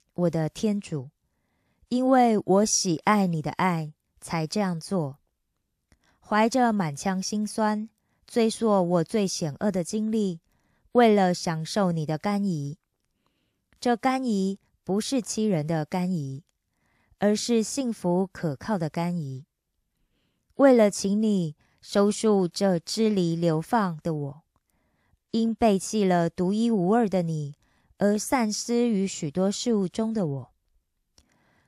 我的天主，因为我喜爱你的爱。才这样做，怀着满腔心酸，追溯我最险恶的经历，为了享受你的甘饴，这甘饴不是欺人的甘饴，而是幸福可靠的甘饴。为了请你收束这支离流放的我，因背弃了独一无二的你而散失于许多事物中的我